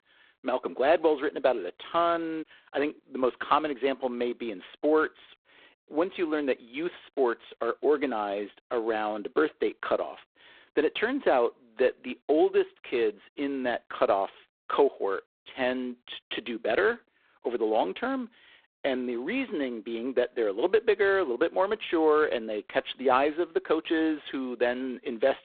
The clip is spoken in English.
malcolm gladwell's written about it a ton i think the most common example may be in sports once you learn that youth sports are organized around birth date cutoff then it turns out that the oldest kids in that cutoff cohort Tend to do better over the long term. And the reasoning being that they're a little bit bigger, a little bit more mature, and they catch the eyes of the coaches who then